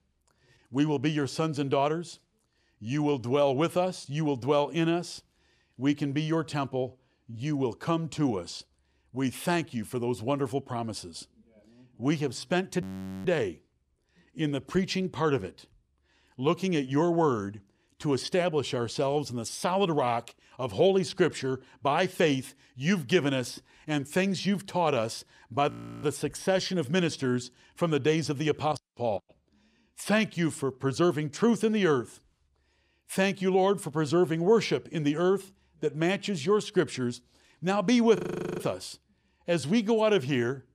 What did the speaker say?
We will be your sons and daughters. You will dwell with us. You will dwell in us. We can be your temple. You will come to us. We thank you for those wonderful promises. We have spent today in the preaching part of it, looking at your word to establish ourselves in the solid rock. Of Holy Scripture by faith, you've given us and things you've taught us by the succession of ministers from the days of the Apostle Paul. Thank you for preserving truth in the earth. Thank you, Lord, for preserving worship in the earth that matches your scriptures. Now be with us. As we go out of here,